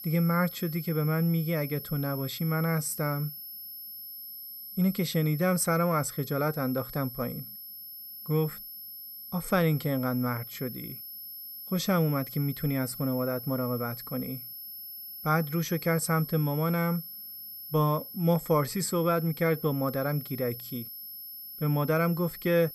دیگه مرد شدی که به من میگه اگه تو نباشی من هستم اینه که شنیدم سرم و از خجالت انداختم پایین گفت آفرین که انقدر مرد شدی خوشم اومد که میتونی از خانوادت مراقبت کنی بعد روشو کرد سمت مامانم با ما فارسی صحبت می کرد با مادرم گیرکی به مادرم گفت